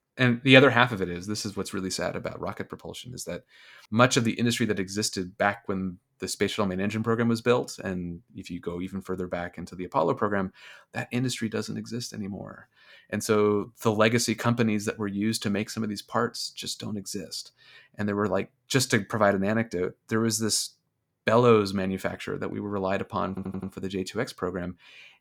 and the other half of it is this is what's really sad about rocket propulsion is that much of the industry that existed back when the Space Shuttle Main Engine program was built, and if you go even further back into the Apollo program, that industry doesn't exist anymore, and so the legacy companies that were used to make some of these parts just don't exist, and there were like just to provide an anecdote, there was this bellows manufacturer that we were relied upon for the J2X program.